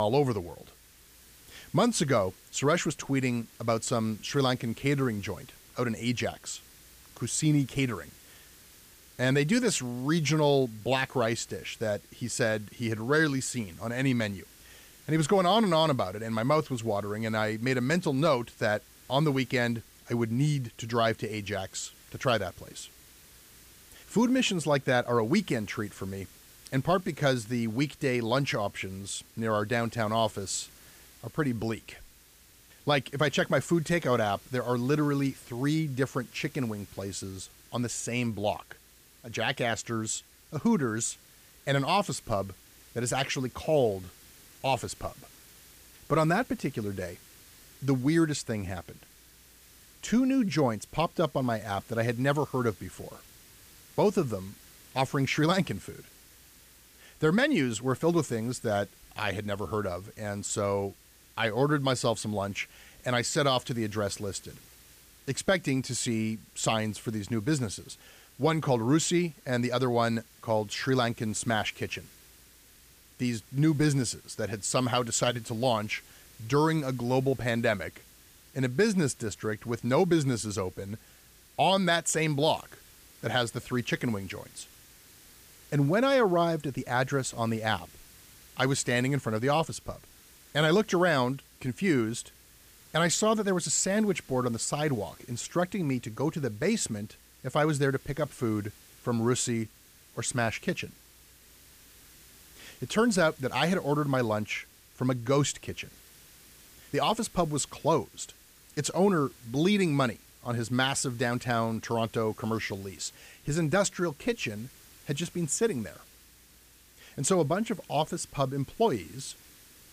all over the world. Months ago, Suresh was tweeting about some Sri Lankan catering joint out in Ajax, Kusini Catering. And they do this regional black rice dish that he said he had rarely seen on any menu. And he was going on and on about it, and my mouth was watering, and I made a mental note that on the weekend, I would need to drive to Ajax to try that place. Food missions like that are a weekend treat for me, in part because the weekday lunch options near our downtown office. Are pretty bleak. Like, if I check my food takeout app, there are literally three different chicken wing places on the same block a Jack Astor's, a Hooters, and an office pub that is actually called Office Pub. But on that particular day, the weirdest thing happened. Two new joints popped up on my app that I had never heard of before, both of them offering Sri Lankan food. Their menus were filled with things that I had never heard of, and so I ordered myself some lunch and I set off to the address listed, expecting to see signs for these new businesses one called Rusi and the other one called Sri Lankan Smash Kitchen. These new businesses that had somehow decided to launch during a global pandemic in a business district with no businesses open on that same block that has the three chicken wing joints. And when I arrived at the address on the app, I was standing in front of the office pub. And I looked around, confused, and I saw that there was a sandwich board on the sidewalk instructing me to go to the basement if I was there to pick up food from Rusi or Smash Kitchen. It turns out that I had ordered my lunch from a ghost kitchen. The office pub was closed, its owner bleeding money on his massive downtown Toronto commercial lease. His industrial kitchen had just been sitting there. And so a bunch of office pub employees.